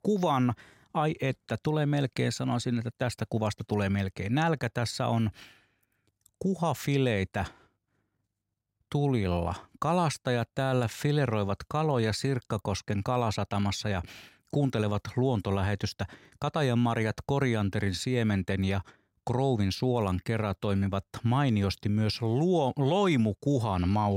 kuvan, ai että tulee melkein, sanoisin, että tästä kuvasta tulee melkein nälkä. Tässä on kuhafileitä tulilla. Kalastajat täällä fileroivat kaloja Sirkkakosken kalasatamassa ja kuuntelevat luontolähetystä. Katajan marjat, korianterin, siementen ja krouvin suolan kerran toimivat mainiosti myös luo- loimukuhan